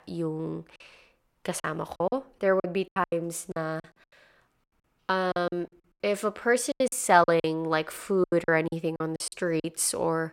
yung kasama ko. There would be times na um, if a person is selling like food or anything on the streets, or